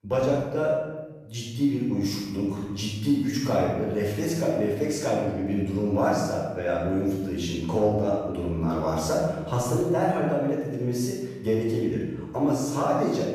Bacakta ciddi bir uyuşukluk, ciddi güç kaybı, refleks kaybı gibi bir durum varsa veya boyun fıtığı için kolda bu durumlar varsa hastanın derhalde ameliyat edilmesi gerekebilir. Ama sadece